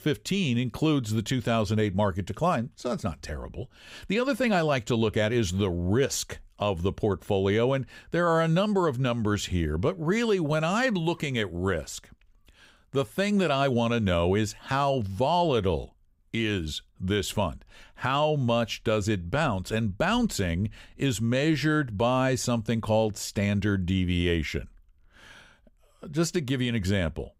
15 includes the 2008 market decline, so that's not terrible. The other thing I like to look at is the risk of the portfolio, and there are a number of numbers here, but really when I'm looking at risk, the thing that I want to know is how volatile. Is this fund? How much does it bounce? And bouncing is measured by something called standard deviation. Just to give you an example,